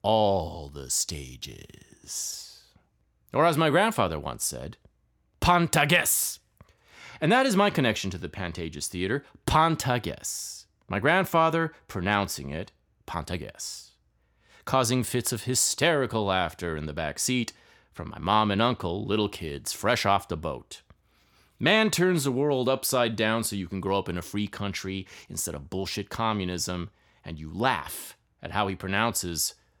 All the stages. Or, as my grandfather once said, Pantages. And that is my connection to the Pantages Theater, Pantages. My grandfather pronouncing it Pantages, causing fits of hysterical laughter in the back seat from my mom and uncle, little kids fresh off the boat. Man turns the world upside down so you can grow up in a free country instead of bullshit communism, and you laugh at how he pronounces